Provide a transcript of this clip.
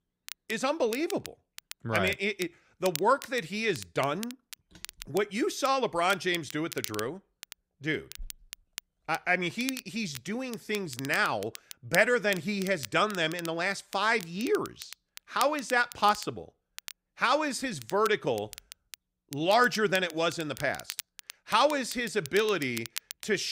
is unbelievable. Right. I mean, it, it, the work that he has done. What you saw LeBron James do with the Drew, dude. I mean, he he's doing things now better than he has done them in the last five years. How is that possible? How is his vertical larger than it was in the past? How is his ability to